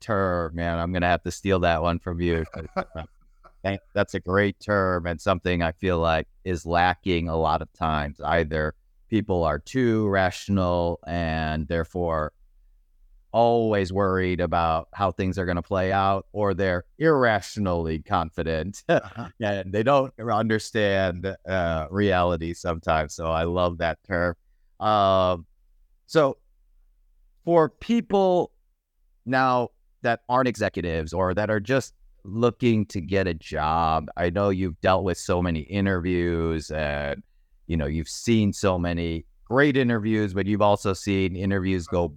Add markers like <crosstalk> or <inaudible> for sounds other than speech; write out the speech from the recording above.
term, man. I'm going to have to steal that one from you. <laughs> That's a great term, and something I feel like is lacking a lot of times. Either people are too rational and therefore always worried about how things are going to play out, or they're irrationally confident <laughs> and they don't understand uh, reality sometimes. So I love that term. Uh, so for people now that aren't executives or that are just looking to get a job. I know you've dealt with so many interviews and you know you've seen so many great interviews but you've also seen interviews go